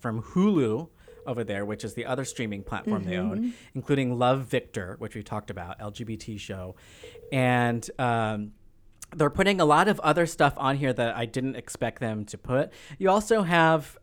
from Hulu over there, which is the other streaming platform mm-hmm. they own, including Love Victor, which we talked about, LGBT show. And. Um, they're putting a lot of other stuff on here that i didn't expect them to put you also have